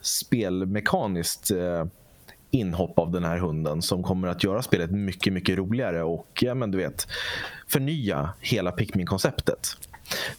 spelmekaniskt eh, inhopp av den här hunden som kommer att göra spelet mycket, mycket roligare och, ja, men du vet, förnya hela pickminkonceptet.